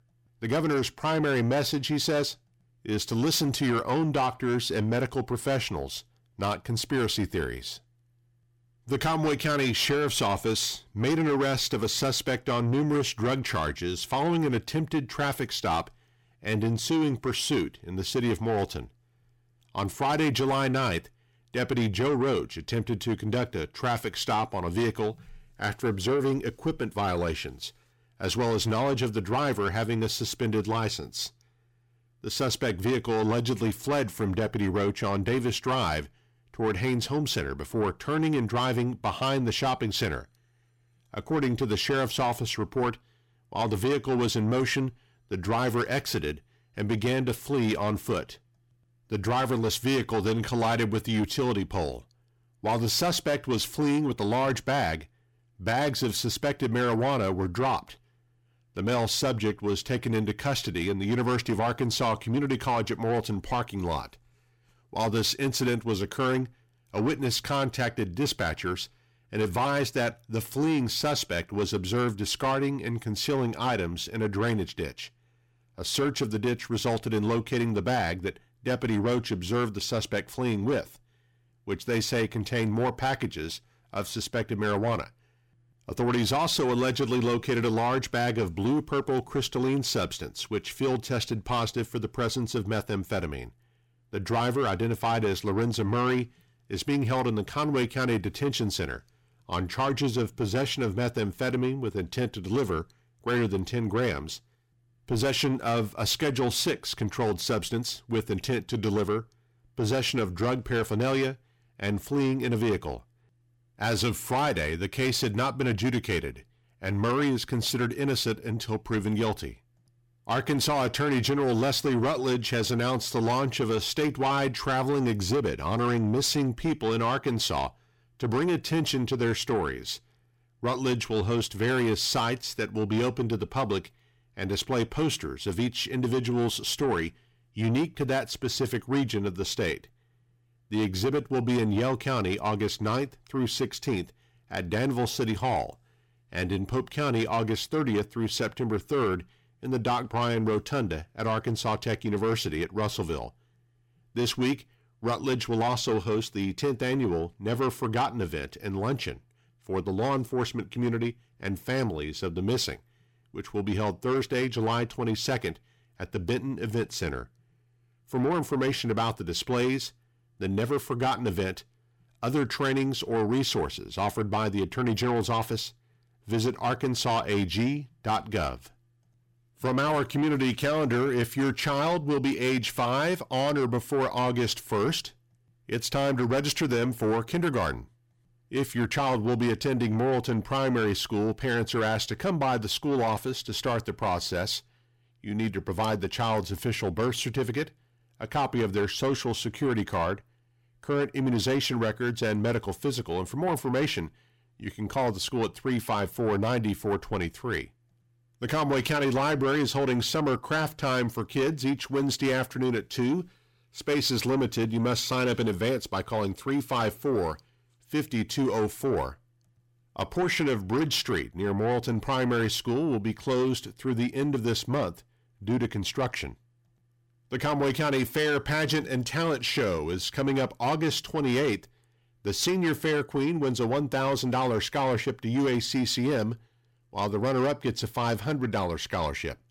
The governor's primary message, he says, is to listen to your own doctors and medical professionals, not conspiracy theories. The Conway County Sheriff's Office made an arrest of a suspect on numerous drug charges following an attempted traffic stop and ensuing pursuit in the city of Morrilton On Friday, July 9th, Deputy Joe Roach attempted to conduct a traffic stop on a vehicle after observing equipment violations, as well as knowledge of the driver having a suspended license, the suspect vehicle allegedly fled from deputy roach on davis drive toward haynes home center before turning and driving behind the shopping center. according to the sheriff's office report, while the vehicle was in motion, the driver exited and began to flee on foot. the driverless vehicle then collided with the utility pole. while the suspect was fleeing with the large bag, Bags of suspected marijuana were dropped the male subject was taken into custody in the University of Arkansas Community College at Morrilton parking lot while this incident was occurring a witness contacted dispatchers and advised that the fleeing suspect was observed discarding and concealing items in a drainage ditch a search of the ditch resulted in locating the bag that deputy roach observed the suspect fleeing with which they say contained more packages of suspected marijuana Authorities also allegedly located a large bag of blue-purple crystalline substance which field tested positive for the presence of methamphetamine. The driver, identified as Lorenza Murray, is being held in the Conway County Detention Center on charges of possession of methamphetamine with intent to deliver greater than 10 grams, possession of a Schedule 6 controlled substance with intent to deliver, possession of drug paraphernalia, and fleeing in a vehicle. As of Friday, the case had not been adjudicated, and Murray is considered innocent until proven guilty. Arkansas Attorney General Leslie Rutledge has announced the launch of a statewide traveling exhibit honoring missing people in Arkansas to bring attention to their stories. Rutledge will host various sites that will be open to the public and display posters of each individual's story unique to that specific region of the state. The exhibit will be in Yale County August 9th through 16th at Danville City Hall and in Pope County August 30th through September 3rd in the Doc Bryan Rotunda at Arkansas Tech University at Russellville. This week, Rutledge will also host the 10th Annual Never Forgotten Event and Luncheon for the Law Enforcement Community and Families of the Missing, which will be held Thursday, July 22nd at the Benton Event Center. For more information about the displays, the Never Forgotten Event, other trainings or resources offered by the Attorney General's Office. Visit ArkansasAG.gov. From our community calendar, if your child will be age five on or before August 1st, it's time to register them for kindergarten. If your child will be attending Morrilton Primary School, parents are asked to come by the school office to start the process. You need to provide the child's official birth certificate. A copy of their social security card, current immunization records, and medical physical. And for more information, you can call the school at 354-9423. The Conway County Library is holding summer craft time for kids each Wednesday afternoon at 2. Space is limited. You must sign up in advance by calling 354-5204. A portion of Bridge Street near Morrilton Primary School will be closed through the end of this month due to construction. The Conway County Fair Pageant and Talent Show is coming up August 28th. The Senior Fair Queen wins a $1,000 scholarship to UACCM, while the runner-up gets a $500 scholarship.